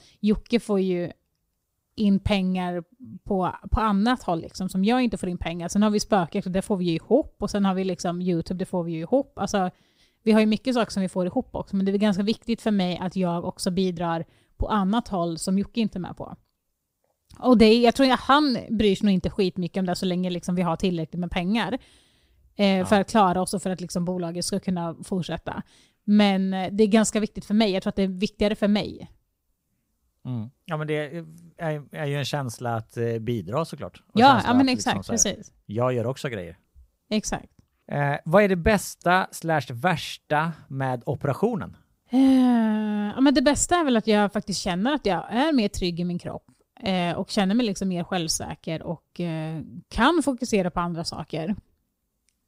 Jocke får ju in pengar på, på annat håll liksom, som jag inte får in pengar. Sen har vi spöke, och det får vi ju ihop och sen har vi liksom, Youtube, det får vi ju ihop. Alltså, vi har ju mycket saker som vi får ihop också men det är ganska viktigt för mig att jag också bidrar på annat håll som Jocke inte är med på. Och det är, jag tror att han bryr sig nog inte skitmycket om det så länge liksom, vi har tillräckligt med pengar. För, ja. att klara, också för att klara oss och för att bolaget ska kunna fortsätta. Men det är ganska viktigt för mig. Jag tror att det är viktigare för mig. Mm. Ja, men det är, är ju en känsla att bidra såklart. Och ja, ja, men att, exakt, liksom, precis. Här, jag gör också grejer. Exakt. Eh, vad är det bästa värsta med operationen? Eh, ja, men det bästa är väl att jag faktiskt känner att jag är mer trygg i min kropp eh, och känner mig liksom mer självsäker och eh, kan fokusera på andra saker.